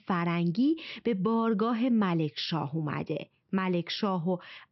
فرنگی به بارگاه ملک شاه اومده ملک شاه و